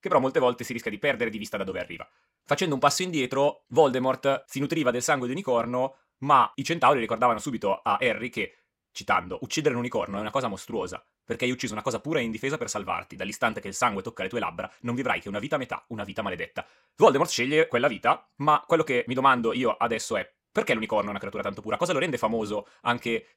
che però molte volte si rischia di perdere di vista da dove arriva. Facendo un passo indietro, Voldemort si nutriva del sangue di unicorno, ma i centauri ricordavano subito a Harry che. Citando, uccidere un unicorno è una cosa mostruosa, perché hai ucciso una cosa pura e indifesa per salvarti. Dall'istante che il sangue tocca le tue labbra, non vivrai che una vita a metà, una vita maledetta. Voldemort sceglie quella vita, ma quello che mi domando io adesso è: perché l'unicorno è una creatura tanto pura? Cosa lo rende famoso anche